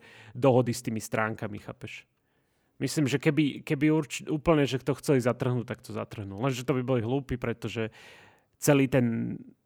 dohody s tými stránkami, chápeš. Myslím, že keby, keby urči, úplne, že to chceli zatrhnúť, tak to zatrhnú. Lenže to by boli hlúpi, pretože celý ten